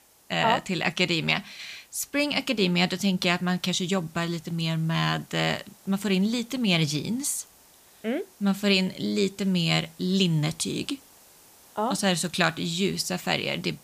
Ja. till Academia. Spring Academia, då tänker jag att man kanske jobbar lite mer med, man får in lite mer jeans. Mm. Man får in lite mer linnetyg. Ja. Och så är det såklart ljusa färger. Det är